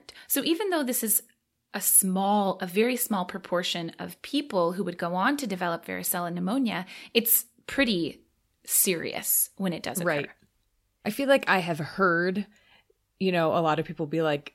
so even though this is a small a very small proportion of people who would go on to develop varicella pneumonia it's pretty serious when it does occur right i feel like i have heard you know, a lot of people be like,